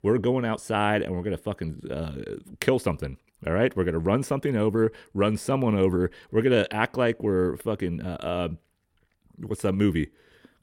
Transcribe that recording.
we're going outside and we're going to fucking uh, kill something all right we're gonna run something over run someone over we're gonna act like we're fucking uh, uh what's that